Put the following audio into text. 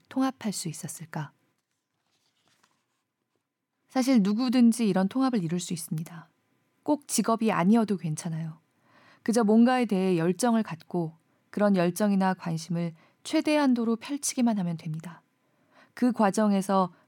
통합할 수 있었을까? 사실 누구든지 이런 통합을 이룰 수 있습니다. 꼭 직업이 아니어도 괜찮아요. 그저 뭔가에 대해 열정을 갖고 그런 열정이나 관심을 최대한 도로 펼치기만 하면 됩니다. 그 과정에서